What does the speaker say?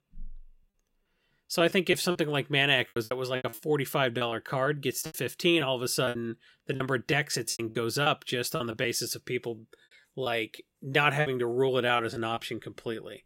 So I think if something like Mana Echoes that was like a $45 card gets to 15 all of a sudden, the number of decks it's in goes up just on the basis of people like not having to rule it out as an option completely.